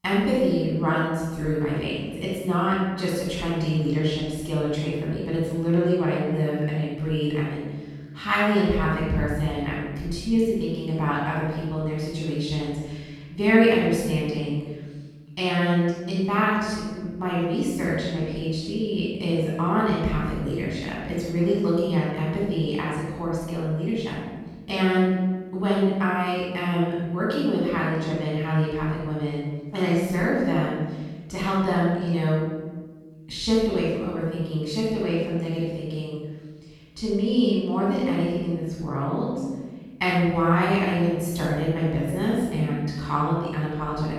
empathy runs through my veins. It's not just a trendy leadership skill or trait for me, but it's literally what I live and I breathe. I'm a highly empathic person. I'm continuously thinking about other people and their situations, very understanding. And in fact, my research and my PhD is on empathic leadership. It's really looking at empathy as a core skill in leadership and. When I am working with highly driven, highly empathic women, and I serve them to help them, you know, shift away from overthinking, shift away from negative thinking, to me, more than anything in this world, and why I even started my business and call it the